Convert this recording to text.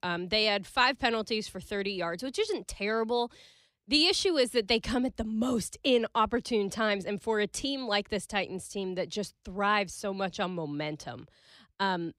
Um, they had five penalties for 30 yards, which isn't terrible. The issue is that they come at the most inopportune times. And for a team like this Titans team that just thrives so much on momentum, um,